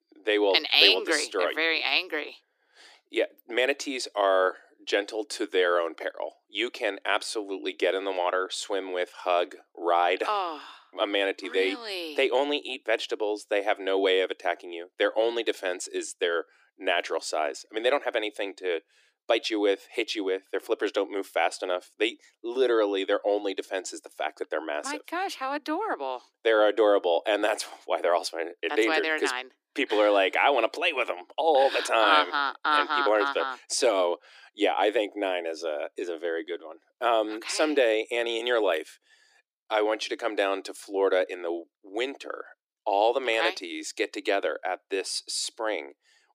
They will and they angry. Will destroy They're you. very angry. Yeah, manatees are gentle to their own peril. You can absolutely get in the water, swim with, hug, ride oh, a manatee. Really? They they only eat vegetables. They have no way of attacking you. Their only defense is their natural size. I mean, they don't have anything to bite you with, hit you with. Their flippers don't move fast enough. They literally their only defense is the fact that they're massive. My gosh, how adorable! They're adorable, and that's why they're also That's why they're nine people are like i want to play with them all the time uh-huh, uh-huh, and people are uh-huh. so yeah i think nine is a is a very good one um okay. someday annie in your life i want you to come down to florida in the winter all the manatees okay. get together at this spring